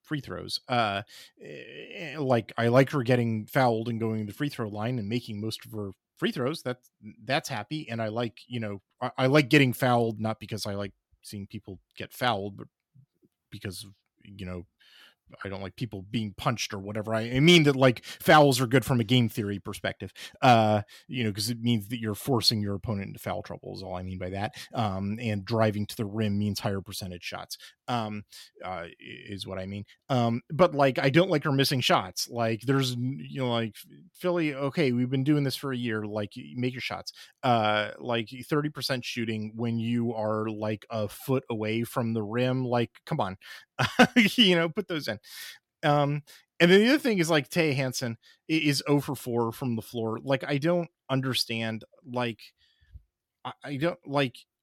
free throws. Uh like I like her getting fouled and going to the free throw line and making most of her free throws that's that's happy and i like you know I, I like getting fouled not because i like seeing people get fouled but because you know I don't like people being punched or whatever. I, I mean that like fouls are good from a game theory perspective, uh, you know, because it means that you're forcing your opponent into foul trouble. Is all I mean by that. Um, and driving to the rim means higher percentage shots. Um, uh, is what I mean. Um, but like I don't like her missing shots. Like there's, you know, like Philly. Okay, we've been doing this for a year. Like make your shots. Uh, like thirty percent shooting when you are like a foot away from the rim. Like come on, you know, put those in um and then the other thing is like tay hansen is over four from the floor like i don't understand like i, I don't like